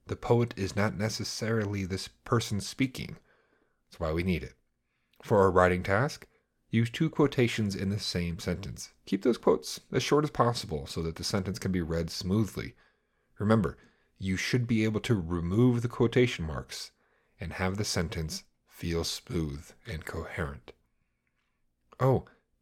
the poet is not necessarily this person speaking that's why we need it for our writing task use two quotations in the same sentence keep those quotes as short as possible so that the sentence can be read smoothly remember you should be able to remove the quotation marks and have the sentence feel smooth and coherent oh